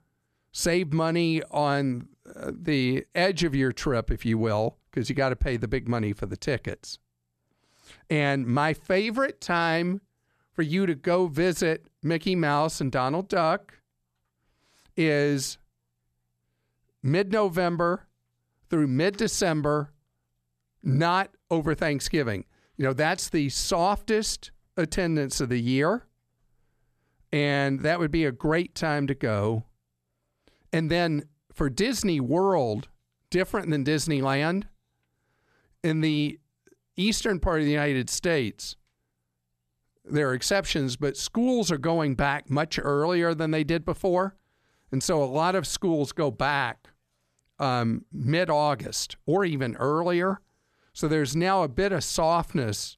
Save money on the edge of your trip, if you will, because you got to pay the big money for the tickets. And my favorite time for you to go visit Mickey Mouse and Donald Duck is mid November through mid December, not over Thanksgiving. You know, that's the softest attendance of the year. And that would be a great time to go. And then for Disney World, different than Disneyland, in the eastern part of the United States, there are exceptions, but schools are going back much earlier than they did before. And so a lot of schools go back um, mid August or even earlier. So there's now a bit of softness